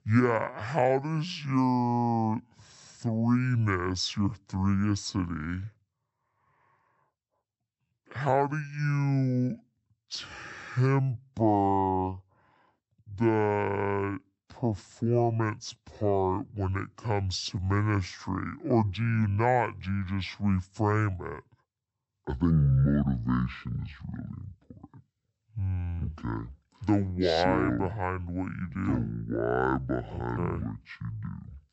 Yeah. How does your threeness, your thriacity, how do you temper? the performance part when it comes to ministry or do you not do you just reframe it i think motivation is really important mm. okay the why so behind what you do the why behind okay. what you do